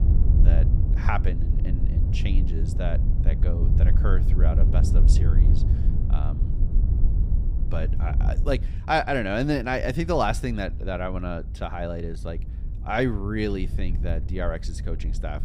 that happen and changes that that go that occur throughout a best of series. Um but I, I like I, I don't know. And then I, I think the last thing that that I wanna to highlight is like I really think that DRX's coaching staff